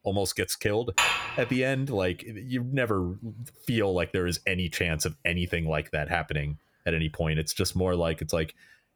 almost gets killed at the end like you never feel like there is any chance of anything like that happening at any point it's just more like it's like